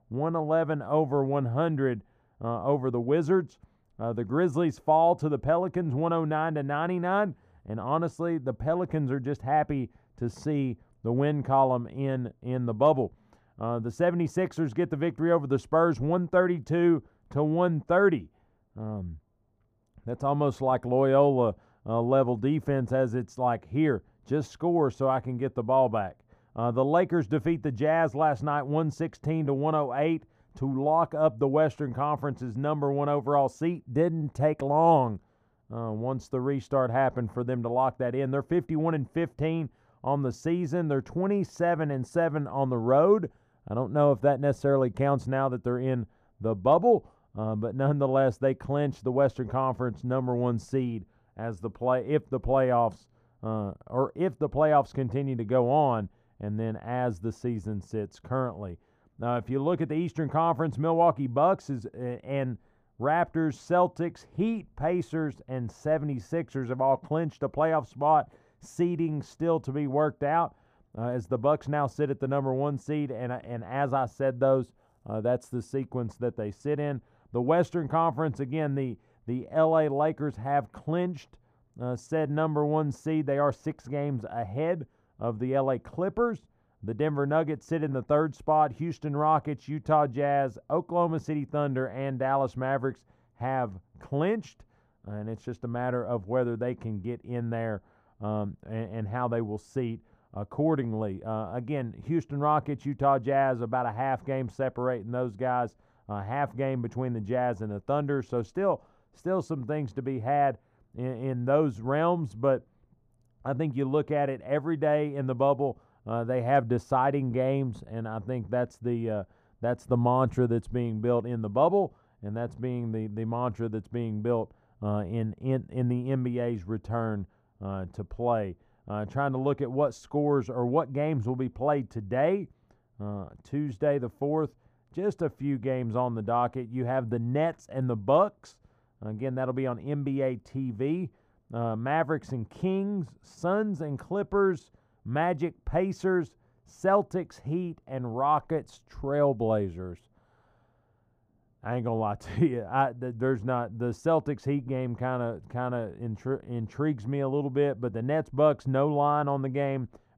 one eleven over one hundred. Uh, over the wizards uh, the grizzlies fall to the pelicans 109 to 99 and honestly the pelicans are just happy to see the win column in in the bubble uh, the 76ers get the victory over the spurs 132 to 130 that's almost like loyola uh, level defense as it's like here just score so i can get the ball back uh, the Lakers defeat the jazz last night 116 to 108 to lock up the Western Conference's number one overall seat didn't take long uh, once the restart happened for them to lock that in they're 51 and 15 on the season they're 27 and 7 on the road I don't know if that necessarily counts now that they're in the bubble uh, but nonetheless they clinched the Western Conference number one seed as the play if the playoffs uh, or if the playoffs continue to go on and then as the season sits currently now uh, if you look at the eastern conference Milwaukee Bucks is and Raptors Celtics Heat Pacers and 76ers have all clinched a playoff spot seeding still to be worked out uh, as the Bucks now sit at the number 1 seed and and as i said those uh, that's the sequence that they sit in the western conference again the the LA Lakers have clinched uh, said number one seed they are six games ahead of the la clippers the denver nuggets sit in the third spot houston rockets utah jazz oklahoma city thunder and dallas mavericks have clinched and it's just a matter of whether they can get in there um, and, and how they will seat accordingly uh, again houston rockets utah jazz about a half game separating those guys a uh, half game between the jazz and the thunder so still still some things to be had in those realms, but I think you look at it every day in the bubble. Uh, they have deciding games, and I think that's the, uh, that's the mantra that's being built in the bubble, and that's being the, the mantra that's being built uh, in, in, in the NBA's return uh, to play. Uh, trying to look at what scores or what games will be played today, uh, Tuesday the 4th, just a few games on the docket. You have the Nets and the Bucks again that'll be on nba tv uh, mavericks and kings suns and clippers magic pacers celtics heat and rockets trailblazers i ain't gonna lie to you I, there's not the celtics heat game kind of intrigues me a little bit but the nets bucks no line on the game